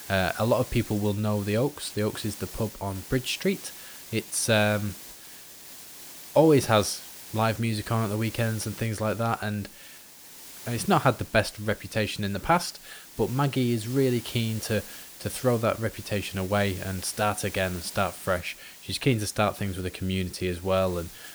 Uh, a lot of people will know the oaks. the oaks is the pub on bridge street. it's um, always has live music on at the weekends and things like that. and it's not had the best reputation in the past. but maggie is really keen to, to throw that reputation away and start again and start fresh. she's keen to start things with the community as well and,